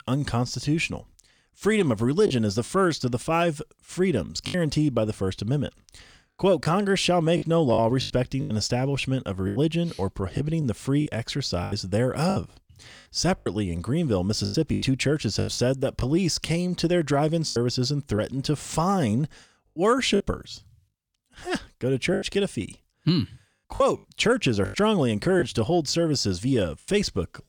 unconstitutional. Freedom of religion is the first of the five freedoms guaranteed by the First Amendment. Quote, Congress shall make no law respecting an establishment of religion or prohibiting the free exercise thereof. Separately in Greenville, Mississippi, two churches have said that police came to their drive-in services and threatened to fine worshipers. Huh, go to church, get a fee. Hmm. Quote, churches are strongly encouraged to hold services via Facebook,